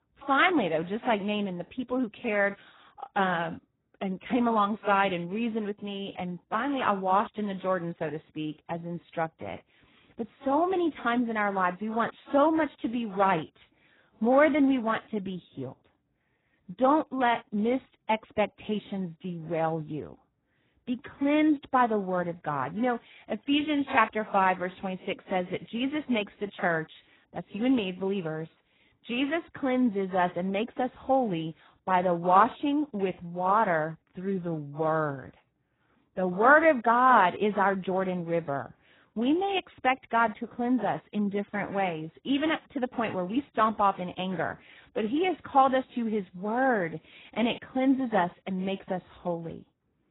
Finally, though, just like naming the people who cared, um, uh, and came alongside and reasoned with me. And finally, I washed in the Jordan, so to speak, as instructed. But so many times in our lives, we want so much to be right more than we want to be healed. Don't let missed expectations derail you. Be cleansed by the word of God. You know, Ephesians chapter 5, verse 26 says that Jesus makes the church, that's you and me, believers. Jesus cleanses us and makes us holy by the washing with water through the Word. The Word of God is our Jordan River. We may expect God to cleanse us in different ways, even to the point where we stomp off in anger, but He has called us to His Word and it cleanses us and makes us holy.